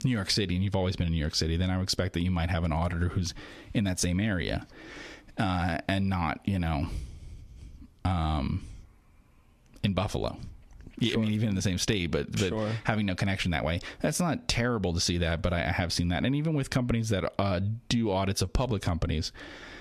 New York City and you've always been in New York City, then I would expect that you might have an auditor who's in that same area. Uh, and not, you know, um in Buffalo. Sure. I mean even in the same state, but, but sure. having no connection that way. That's not terrible to see that, but I have seen that. And even with companies that uh do audits of public companies,